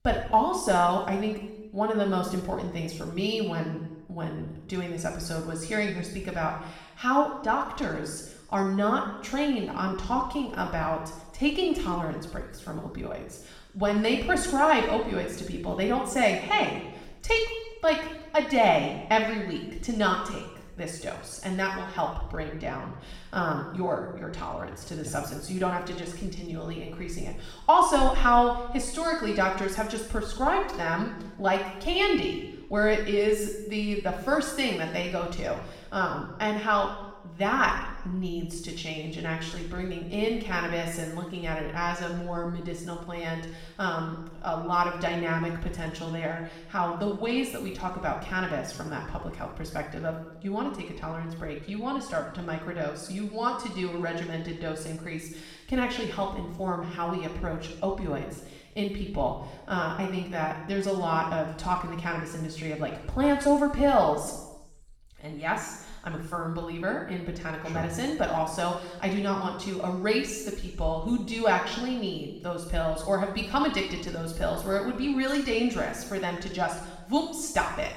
But also, I think one of the most important things for me when when doing this episode was hearing her speak about how doctors are not trained on talking about taking tolerance breaks from opioids when they prescribe opioids to people they don't say hey take like a day every week to not take this dose, and that will help bring down um, your your tolerance to the yeah. substance. So you don't have to just continually increasing it. Also, how historically doctors have just prescribed them like candy, where it is the the first thing that they go to, um, and how that. Needs to change and actually bringing in cannabis and looking at it as a more medicinal plant. Um, a lot of dynamic potential there. How the ways that we talk about cannabis from that public health perspective of you want to take a tolerance break, you want to start to microdose, you want to do a regimented dose increase can actually help inform how we approach opioids in people. Uh, I think that there's a lot of talk in the cannabis industry of like plants over pills. And yes, I'm a firm believer in botanical sure. medicine, but also I do not want to erase the people who do actually need those pills or have become addicted to those pills where it would be really dangerous for them to just voom, stop it.